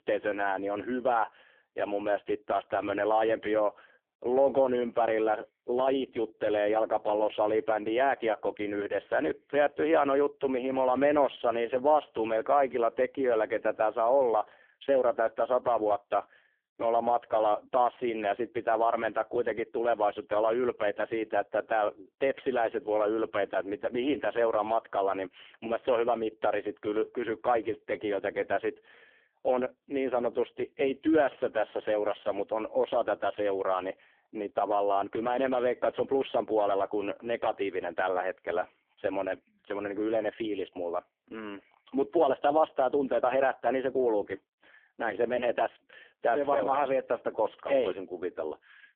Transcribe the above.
ääni on hyvä, ja mun mielestä sitten taas tämmöinen laajempi jo logon ympärillä, lajit juttelee, jalkapallossa oli jääkiekkokin yhdessä, ja nyt on hieno juttu, mihin me ollaan menossa, niin se vastuu meillä kaikilla tekijöillä, ketä tämä saa olla, seurata, että sata vuotta, me ollaan matkalla taas sinne ja sitten pitää varmentaa kuitenkin tulevaisuutta ja olla ylpeitä siitä, että täällä tepsiläiset voi olla ylpeitä, että mitä, mihin tämä seuraa matkalla, niin mun mielestä se on hyvä mittari sitten kysyä kaikilta tekijöiltä, ketä sitten on niin sanotusti ei työssä tässä seurassa, mutta on osa tätä seuraa, niin, niin tavallaan kyllä mä enemmän veikkaan, että se on plussan puolella kuin negatiivinen tällä hetkellä, semmoinen niin yleinen fiilis mulla mm. Mutta puolesta vastaa tunteita herättää, niin se kuuluukin. Näin se menee tässä. Täs se seuraan. varmaan häviä tästä koskaan, Ei. voisin kuvitella. Miten